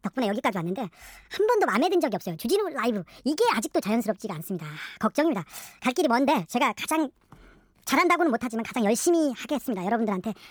덕분에 여기까지 왔는데, 한 번도 마음에 든 적이 없어요. 주진우 라이브. 이게 아직도 자연스럽지가 않습니다. 걱정입니다. 갈 길이 먼데, 제가 가장 잘한다고는 못하지만 가장 열심히 하겠습니다. 여러분들한테